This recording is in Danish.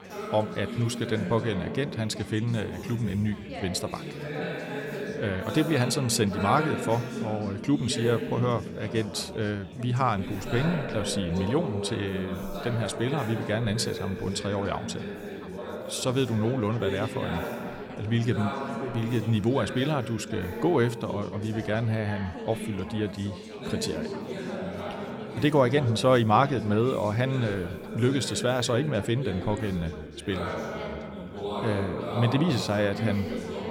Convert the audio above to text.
om at nu skal den pågældende agent, han skal finde klubben en ny vensterbak. Og det bliver han sådan sendt i markedet for, og klubben siger, på at høre, agent, vi har en pose penge, lad os sige en million til den her spiller, og vi vil gerne ansætte ham på en treårig aftale. Så ved du nogenlunde, hvad det er for en, at altså, hvilket, hvilket niveau af spillere du skal gå efter, og, og, vi vil gerne have, at han opfylder de og de kriterier. Og det går agenten så i markedet med, og han øh, lykkes desværre så ikke med at finde den pågældende spiller. Øh, men det viser sig, at han